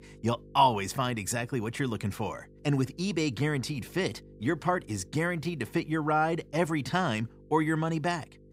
you'll always find exactly what you're looking for. And with eBay Guaranteed Fit, your part is guaranteed to fit your ride every time or your money back.